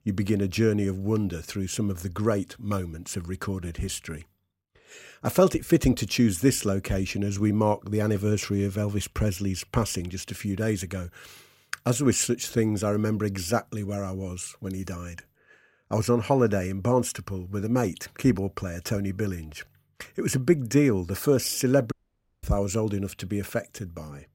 you begin a journey of wonder through some of the great moments of recorded history. i felt it fitting to choose this location as we mark the anniversary of elvis presley's passing just a few days ago. as with such things, i remember exactly where i was when he died. i was on holiday in barnstaple with a mate, keyboard player tony billinge. it was a big deal, the first celebrity death i was old enough to be affected by.